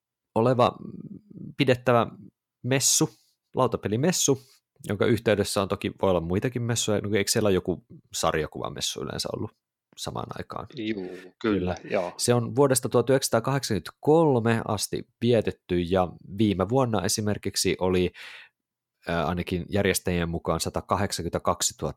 oleva pidettävä messu, lautapelimessu, Jonka yhteydessä on toki, voi olla muitakin messuja, no, eikö siellä joku sarjakuvamessu yleensä ollut samaan aikaan? Joo, kyllä. kyllä. Se on vuodesta 1983 asti vietetty ja viime vuonna esimerkiksi oli äh, ainakin järjestäjien mukaan 182